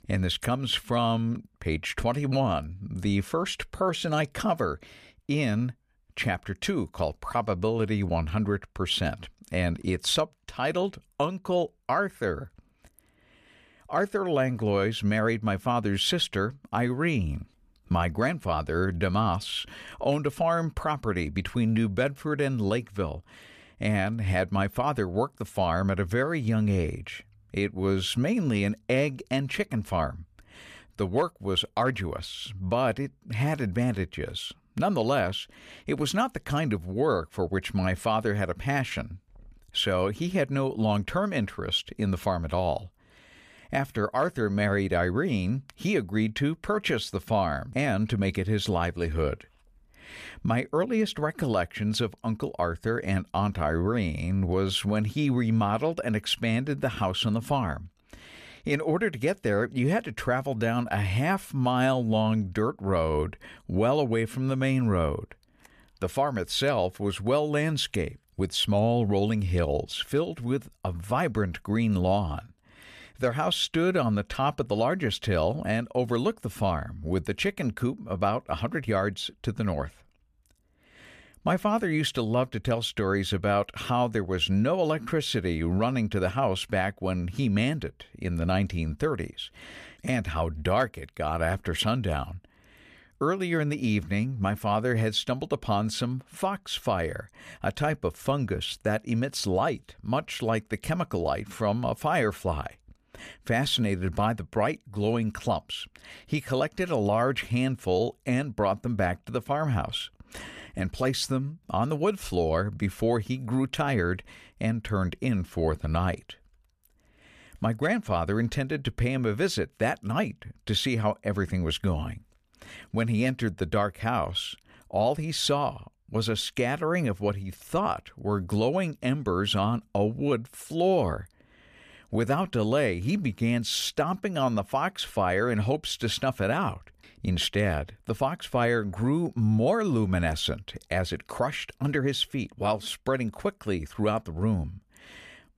And this comes from page 21, the first person I cover in chapter two called Probability 100%. And it's subtitled Uncle Arthur. Arthur Langlois married my father's sister, Irene. My grandfather, Damas, owned a farm property between New Bedford and Lakeville, and had my father work the farm at a very young age. It was mainly an egg and chicken farm. The work was arduous, but it had advantages. Nonetheless, it was not the kind of work for which my father had a passion, so he had no long term interest in the farm at all. After Arthur married Irene, he agreed to purchase the farm and to make it his livelihood. My earliest recollections of Uncle Arthur and Aunt Irene was when he remodeled and expanded the house on the farm. In order to get there, you had to travel down a half mile long dirt road well away from the main road. The farm itself was well landscaped, with small rolling hills filled with a vibrant green lawn their house stood on the top of the largest hill and overlooked the farm, with the chicken coop about a hundred yards to the north. my father used to love to tell stories about how there was no electricity running to the house back when he manned it in the 1930s, and how dark it got after sundown. earlier in the evening, my father had stumbled upon some foxfire, a type of fungus that emits light much like the chemical light from a firefly. Fascinated by the bright glowing clumps, he collected a large handful and brought them back to the farmhouse and placed them on the wood floor before he grew tired and turned in for the night. My grandfather intended to pay him a visit that night to see how everything was going. When he entered the dark house, all he saw was a scattering of what he thought were glowing embers on a wood floor. Without delay, he began stomping on the foxfire in hopes to snuff it out. Instead, the foxfire grew more luminescent as it crushed under his feet while spreading quickly throughout the room.